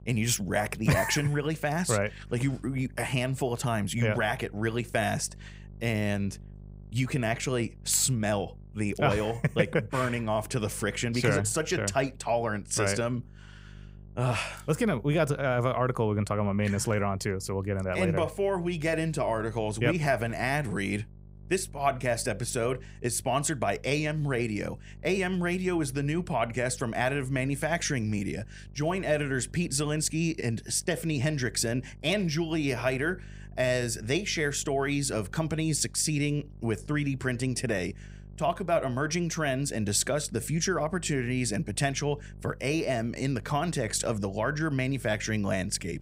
and you just rack the action really fast. right, like you, you a handful of times, you yeah. rack it really fast, and you can actually smell the oil oh. like burning off to the friction because sure, it's such sure. a tight tolerance system. Right. Uh, let's get them. we got to uh, have an article we're going to talk about maintenance later on too, so we'll get into that and later. And before we get into articles, yep. we have an ad read. This podcast episode is sponsored by AM Radio. AM Radio is the new podcast from Additive Manufacturing Media. Join editors Pete Zielinski and Stephanie Hendrickson and Julie Heider as they share stories of companies succeeding with 3D printing today. Talk about emerging trends and discuss the future opportunities and potential for AM in the context of the larger manufacturing